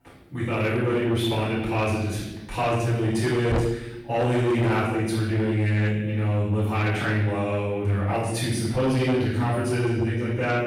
We thought everybody responded positive, positively to it. All the elite athletes were doing it, you know, live high, train low. There were altitude symposiums and conferences and things like that.